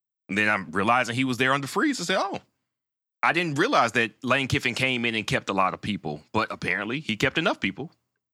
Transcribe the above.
then I'm realizing he was there under freeze and say, oh, I didn't realize that Lane Kiffin came in and kept a lot of people, but apparently he kept enough people,